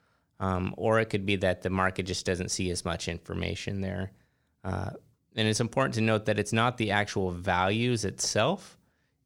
Um, or it could be that the market just doesn't see as much information there. Uh, and it's important to note that it's not the actual values itself.